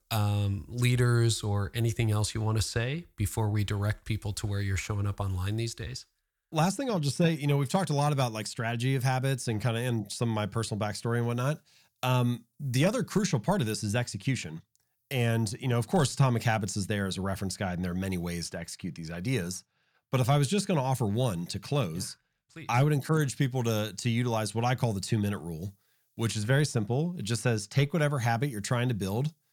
um, leaders or anything else you want to say before we direct people to where you're showing up online these days last thing i'll just say you know we've talked a lot about like strategy of habits and kind of and some of my personal backstory and whatnot um, the other crucial part of this is execution and you know of course atomic habits is there as a reference guide and there are many ways to execute these ideas but if I was just going to offer one to close, yeah, I would encourage people to to utilize what I call the two minute rule, which is very simple. It just says take whatever habit you're trying to build